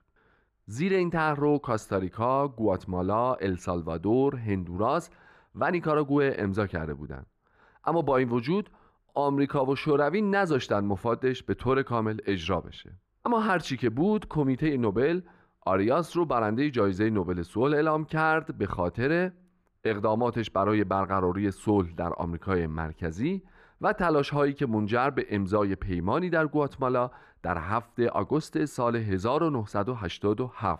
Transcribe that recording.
زیر این طرح رو کاستاریکا، گواتمالا، السالوادور، هندوراس و نیکاراگوه امضا کرده بودند. اما با این وجود آمریکا و شوروی نذاشتند مفادش به طور کامل اجرا بشه. اما هر چی که بود کمیته نوبل آریاس رو برنده جایزه نوبل صلح اعلام کرد به خاطر اقداماتش برای برقراری صلح در آمریکای مرکزی و تلاشهایی که منجر به امضای پیمانی در گواتمالا در هفته آگوست سال